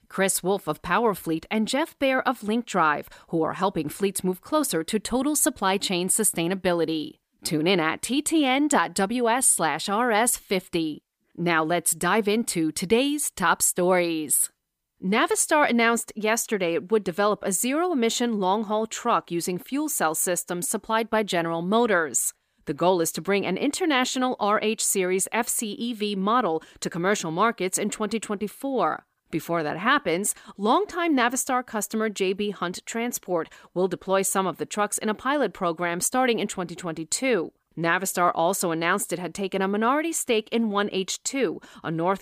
Chris Wolf of Powerfleet and Jeff Bear of LinkDrive, who are helping fleets move closer to total supply chain sustainability. Tune in at ttn.ws/rs50. Now let's dive into today's top stories. Navistar announced yesterday it would develop a zero emission long haul truck using fuel cell systems supplied by General Motors. The goal is to bring an international RH series FCEV model to commercial markets in 2024. Before that happens, longtime Navistar customer JB Hunt Transport will deploy some of the trucks in a pilot program starting in 2022. Navistar also announced it had taken a minority stake in 1H2, a